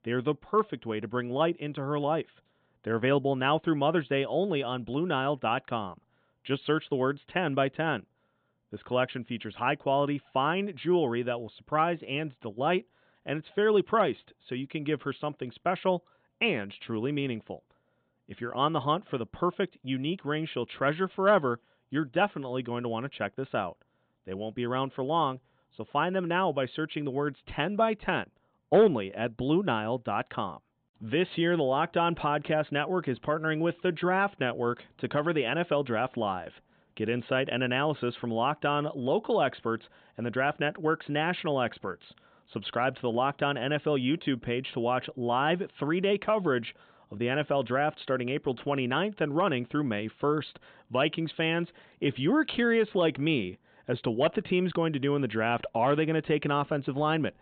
They are the perfect way to bring light into her life. They are available now through Mother's Day only on Bluenile.com. Just search the words 10 by 10. This collection features high quality, fine jewelry that will surprise and delight, and it's fairly priced so you can give her something special and truly meaningful. If you're on the hunt for the perfect, unique ring she'll treasure forever, you're definitely going to want to check this out. They won't be around for long, so find them now by searching the words 10 by 10 only at BlueNile.com. This year, the Locked On Podcast Network is partnering with the Draft Network to cover the NFL Draft live. Get insight and analysis from Locked On local experts and the Draft Network's national experts. Subscribe to the Locked On NFL YouTube page to watch live three-day coverage of the NFL Draft starting April 29th and running through May 1st. Vikings fans, if you're curious like me as to what the team's going to do in the draft, are they going to take an offensive lineman?